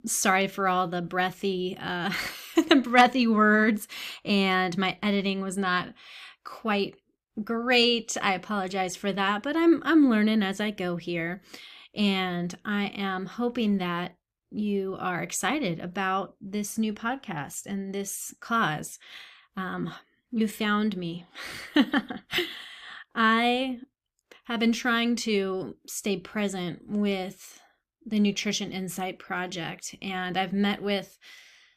sorry for all the breathy, uh, the breathy words, and my editing was not quite great. I apologize for that, but I'm I'm learning as I go here, and I am hoping that you are excited about this new podcast and this cause. Um, you found me. I have been trying to stay present with the Nutrition Insight Project, and I've met with